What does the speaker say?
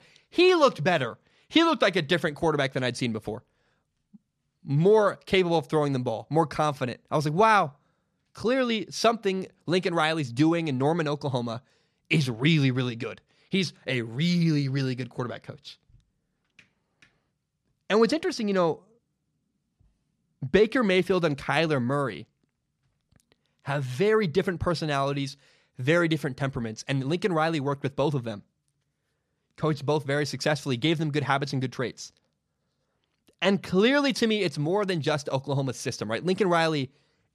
He looked better. He looked like a different quarterback than I'd seen before. More capable of throwing the ball, more confident. I was like, wow, clearly something Lincoln Riley's doing in Norman, Oklahoma is really, really good. He's a really, really good quarterback coach. And what's interesting, you know, Baker Mayfield and Kyler Murray. Have very different personalities, very different temperaments. And Lincoln Riley worked with both of them, coached both very successfully, gave them good habits and good traits. And clearly to me, it's more than just Oklahoma's system, right? Lincoln Riley